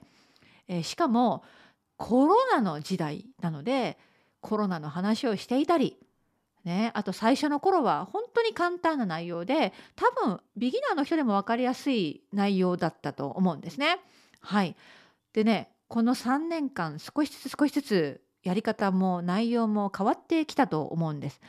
、えー、しかもコロナの時代なので、コロナの話をしていたり、ね、あと最初の頃は本当に簡単な内容で多分ビギナーの人でも分かりやすい内容だったと思うんですね。はい、でねこの3年間少しずつ少しずつやり方もも内容も変わってきたと思うんです